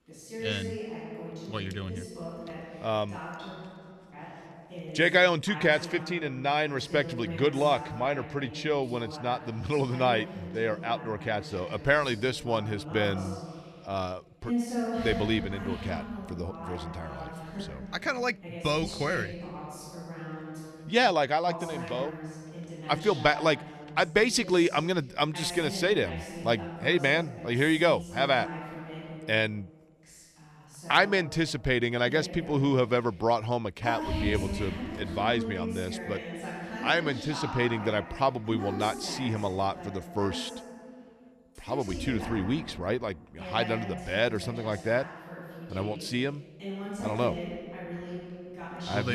in what yeah. you're doing here. Um, Jake, I own two cats, fifteen and nine, respectively. Good luck. Mine are pretty chill when it's not the middle of the night. They are outdoor cats, though. Apparently, this one has been. Uh, per, they believe an indoor cat for the for his entire life. So I kind of like Bo Query. Yeah, like I like the name Bo. I feel bad, like I basically I'm gonna I'm just gonna say to him like Hey man, like here you go, have at, and I'm anticipating and I guess people who have ever brought home a cat would be able to advise me on this, but I'm anticipating that I probably will not see him a lot for the first probably two to three weeks, right? Like hide under the bed or something like that, and I won't see him. I don't know. I have